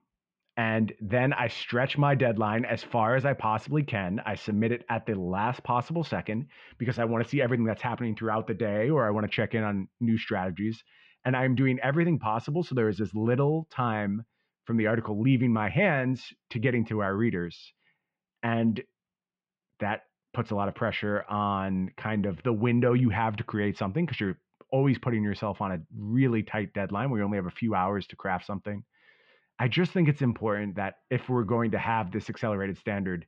And then I stretch my deadline as far as I possibly can. I submit it at the last possible second because I want to see everything that's happening throughout the day or I want to check in on new strategies. And I'm doing everything possible so there is as little time from the article leaving my hands to getting to our readers. And that puts a lot of pressure on kind of the window you have to create something because you're always putting yourself on a really tight deadline where you only have a few hours to craft something. I just think it's important that if we're going to have this accelerated standard,